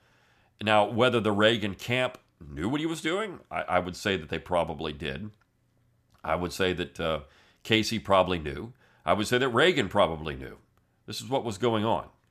Now, whether the Reagan camp knew what he was doing, I, I would say that they probably did. I would say that uh, Casey probably knew. I would say that Reagan probably knew. This is what was going on.